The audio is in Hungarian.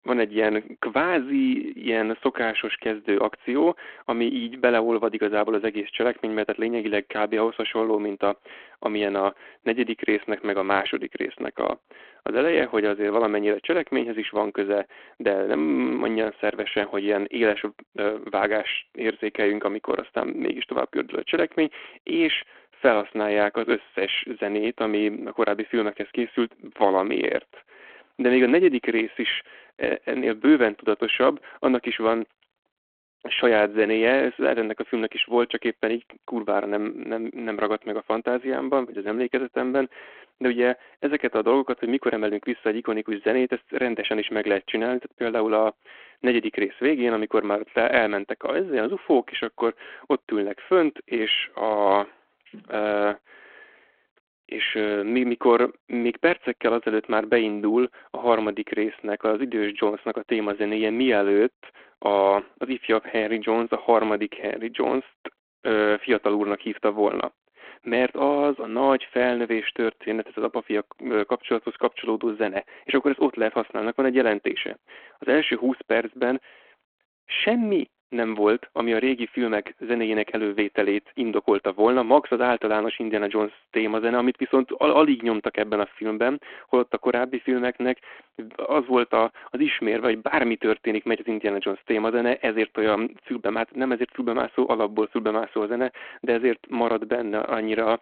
van egy ilyen kvázi ilyen szokásos kezdő akció, ami így beleolvad igazából az egész cselekménybe, tehát lényegileg kb. ahhoz hasonló, mint a, amilyen a negyedik résznek, meg a második résznek a, az eleje, hogy azért valamennyire cselekményhez is van köze, de nem annyira szervesen, hogy ilyen éles vágás érzékeljünk, amikor aztán mégis tovább kördül a cselekmény, és felhasználják az összes zenét, ami a korábbi filmekhez készült valamiért. De még a negyedik rész is ennél bőven tudatosabb, annak is van saját zenéje, ez lehet ennek a filmnek is volt, csak éppen így kurvára nem, nem, nem ragadt meg a fantáziámban, vagy az emlékezetemben. De ugye ezeket a dolgokat, hogy mikor emelünk vissza egy ikonikus zenét, ezt rendesen is meg lehet csinálni. Tehát például a negyedik rész végén, amikor már le elmentek az ufók, és akkor ott ülnek fönt, és a. a és uh, mi, mikor még percekkel azelőtt már beindul a harmadik résznek, az idős Jonesnak a témazenéje, mielőtt a, az ifjabb Henry Jones, a harmadik Henry Jones-t uh, fiatalúrnak hívta volna. Mert az a nagy felnövés történet, ez az apafia kapcsolathoz kapcsolódó zene, és akkor ez ott lehet használni, Na, van egy jelentése. Az első húsz percben semmi nem volt, ami a régi filmek zenejének elővételét indokolta volna, max az általános Indiana Jones téma zene, amit viszont al- alig nyomtak ebben a filmben, holott a korábbi filmeknek az volt az, az ismérve, hogy bármi történik, megy az Indiana Jones téma zene, ezért olyan fülbe, má- nem ezért fülbe mászó, alapból fülbe mászó a zene, de ezért marad benne annyira